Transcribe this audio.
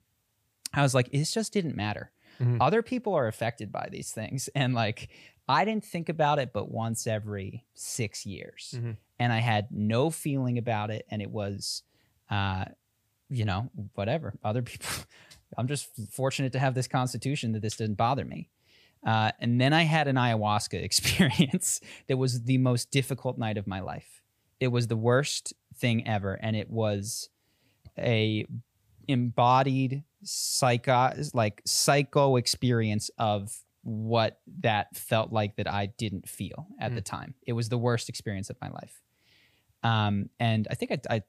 I was like, it just didn't matter. Mm-hmm. Other people are affected by these things, and like I didn't think about it, but once every six years, mm-hmm. and I had no feeling about it, and it was, uh, you know, whatever. Other people, I'm just fortunate to have this constitution that this didn't bother me. Uh, and then I had an ayahuasca experience that was the most difficult night of my life. It was the worst thing ever, and it was a embodied psycho like psycho experience of what that felt like that I didn't feel at mm-hmm. the time. It was the worst experience of my life. Um and I think I, I